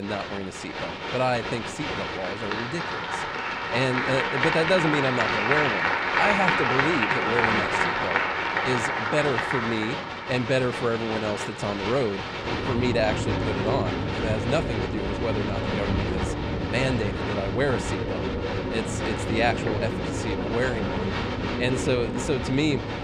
not wearing a seatbelt but i think seatbelt laws are ridiculous and uh, but that doesn't mean i'm not going to wear one i have to believe that wearing that seatbelt is better for me and better for everyone else that's on the road for me to actually put it on and it has nothing to do with whether or not the government has mandated that i wear a seatbelt it's, it's the actual efficacy of wearing one and so, so to me